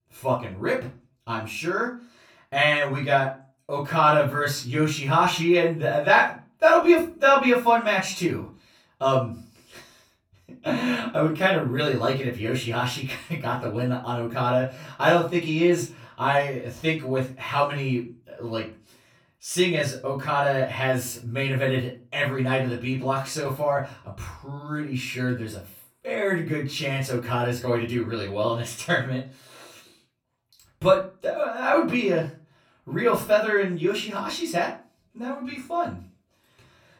fucking rip. I'm sure, and we got Okada versus Yoshihashi, and th- that that'll be a f- that'll be a fun match too. Um, I would kind of really like it if Yoshihashi got the win on Okada. I don't think he is. I think with how many, like, seeing as Okada has main evented every night of the B block so far, I'm pretty sure there's a fair good chance Okada is going to do really well in this tournament, but. That would be a real feather in Yoshihashi's hat. And that would be fun.